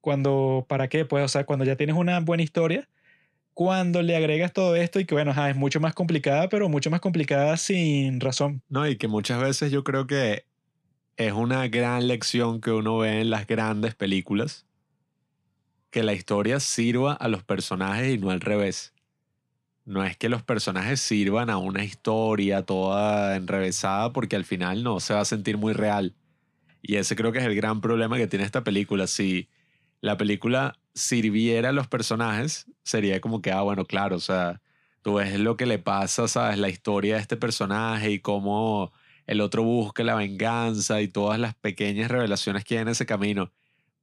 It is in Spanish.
cuando para qué pues o sea cuando ya tienes una buena historia cuando le agregas todo esto y que bueno ah, es mucho más complicada pero mucho más complicada sin razón no y que muchas veces yo creo que es una gran lección que uno ve en las grandes películas que la historia sirva a los personajes y no al revés no es que los personajes sirvan a una historia toda enrevesada porque al final no se va a sentir muy real y ese creo que es el gran problema que tiene esta película sí si la película sirviera a los personajes, sería como que, ah, bueno, claro, o sea, tú ves lo que le pasa, sabes, la historia de este personaje y cómo el otro busca la venganza y todas las pequeñas revelaciones que hay en ese camino.